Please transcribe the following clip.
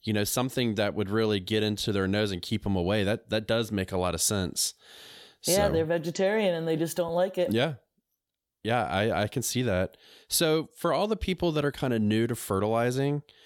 you know something that would really get into their nose and keep them away that that does make a lot of sense. Yeah, so, they're vegetarian and they just don't like it. Yeah. Yeah, I, I can see that. So, for all the people that are kind of new to fertilizing,